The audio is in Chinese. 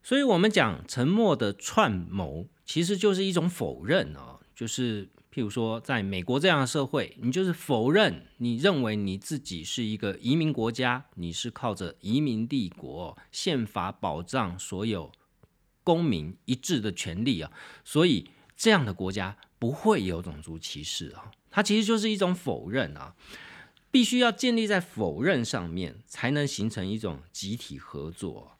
所以我们讲沉默的串谋，其实就是一种否认哦，就是。譬如说，在美国这样的社会，你就是否认你认为你自己是一个移民国家，你是靠着移民帝国宪法保障所有公民一致的权利啊，所以这样的国家不会有种族歧视啊，它其实就是一种否认啊，必须要建立在否认上面，才能形成一种集体合作、啊